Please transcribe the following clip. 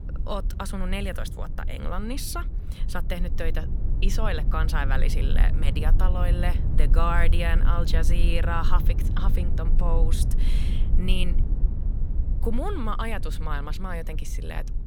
Oot asunut 14 vuotta Englannissa, sä oot tehnyt töitä isoille kansainvälisille mediataloille, The Guardian, Al Jazeera, Huffington Post, niin kun mun ajatusmaailmassa mä oon jotenkin silleen, että